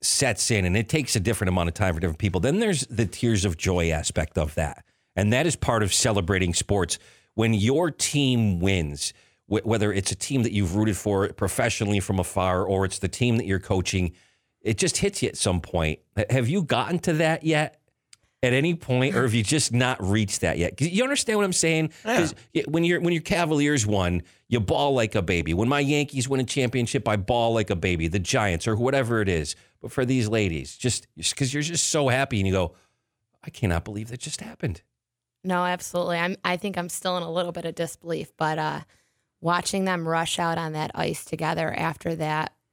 sets in and it takes a different amount of time for different people, then there's the tears of joy aspect of that. And that is part of celebrating sports. When your team wins, wh- whether it's a team that you've rooted for professionally from afar or it's the team that you're coaching, it just hits you at some point. Have you gotten to that yet at any point, or have you just not reached that yet? You understand what I'm saying? Yeah. When, you're, when your Cavaliers won, you ball like a baby. When my Yankees win a championship, I ball like a baby. The Giants or whatever it is. But for these ladies, just because you're just so happy, and you go, I cannot believe that just happened. No, absolutely. I'm, I think I'm still in a little bit of disbelief, but uh, watching them rush out on that ice together after that,